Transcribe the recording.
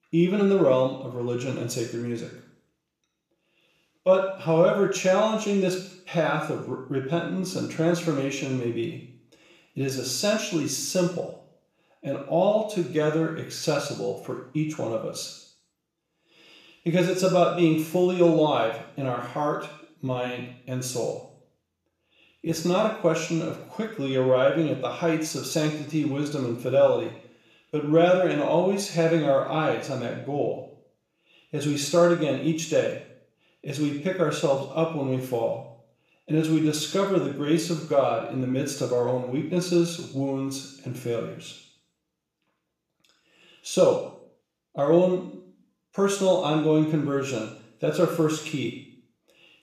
even in the realm of religion and sacred music. But however challenging this path of re- repentance and transformation may be, it is essentially simple and altogether accessible for each one of us. Because it's about being fully alive in our heart, mind, and soul. It's not a question of quickly arriving at the heights of sanctity, wisdom, and fidelity, but rather in always having our eyes on that goal as we start again each day, as we pick ourselves up when we fall, and as we discover the grace of God in the midst of our own weaknesses, wounds, and failures. So, our own personal ongoing conversion that's our first key.